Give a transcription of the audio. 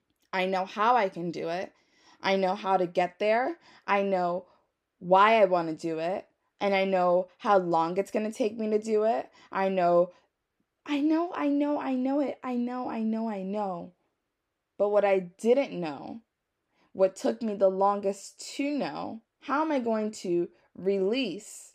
I know how I can do it. I know how to get there. I know why i want to do it and i know how long it's going to take me to do it i know i know i know i know it i know i know i know but what i didn't know what took me the longest to know how am i going to release